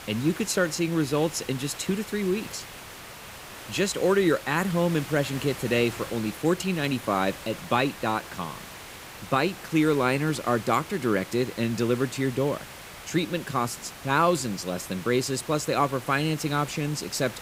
and you could start seeing results in just two to three weeks. Just order your at-home impression kit today for only $14.95 at bite.com Byte clear liners are doctor-directed and delivered to your door. Treatment costs thousands less than braces, plus they offer financing options, accept